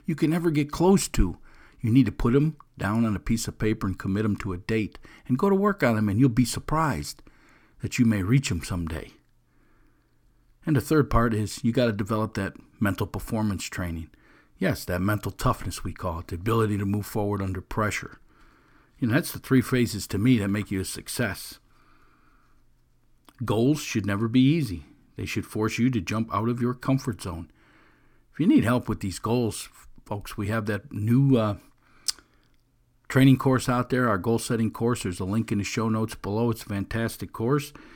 you can ever get close to. You need to put them down on a piece of paper and commit them to a date and go to work on them, and you'll be surprised that you may reach them someday. And the third part is you got to develop that mental performance training. Yes, that mental toughness we call it—the ability to move forward under pressure and you know, that's the three phases to me that make you a success. goals should never be easy. they should force you to jump out of your comfort zone. if you need help with these goals, folks, we have that new uh, training course out there, our goal-setting course. there's a link in the show notes below. it's a fantastic course.